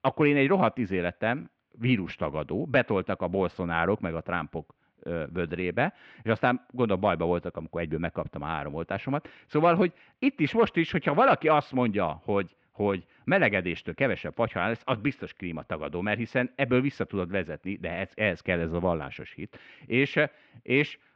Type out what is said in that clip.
akkor én egy rohadt izéletem, vírustagadó, betoltak a bolszonárok, meg a trámpok vödrébe, és aztán gondolom bajba voltak, amikor egyből megkaptam a három oltásomat. Szóval, hogy itt is most is, hogyha valaki azt mondja, hogy, hogy melegedéstől kevesebb vagy halál lesz, az biztos klímatagadó, mert hiszen ebből vissza tudod vezetni, de ez, ehhez kell ez a vallásos hit. És, és